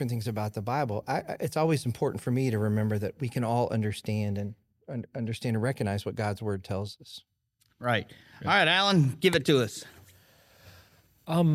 things about the bible I, it's always important for me to remember that we can all understand and understand and recognize what god's word tells us right all right alan give it to us um